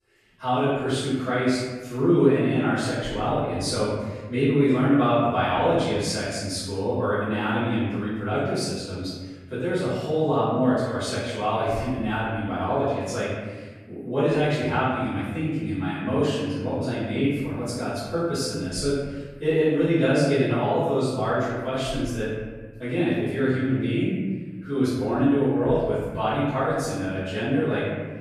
how to pursue christ through and in our sexuality and so maybe we learned about the biology of sex in school or anatomy and the reproductive systems but there's a whole lot more to our sexuality than anatomy and biology it's like what is actually happening in my thinking and my emotions and what was i made for and what's god's purpose in this so it it really does get into all of those larger questions that again if, if you're a human being who was born into a world with body parts and a gender like